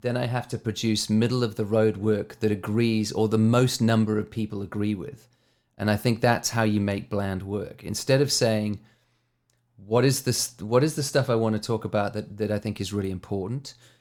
then I have to produce middle of the road work that agrees or the most number of people agree with. And I think that's how you make bland work. instead of saying, what is this what is the stuff i want to talk about that that i think is really important